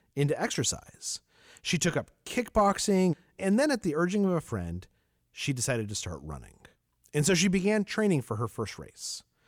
into exercise. She took up kickboxing. And then, at the urging of a friend, she decided to start running. And so she began training for her first race.